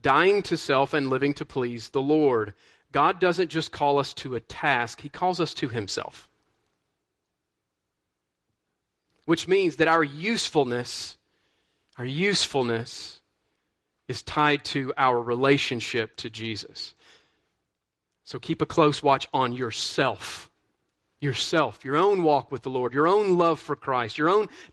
dying to self and living to please the Lord. God doesn't just call us to a task, he calls us to himself. Which means that our usefulness, our usefulness is tied to our relationship to Jesus. So, keep a close watch on yourself, yourself, your own walk with the Lord, your own love for Christ, your own